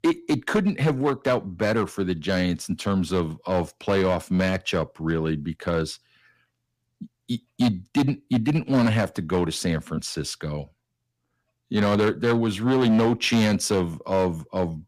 it couldn't have worked out better for the Giants in terms of of playoff matchup really because you, you didn't you didn't want to have to go to San Francisco you know there there was really no chance of of of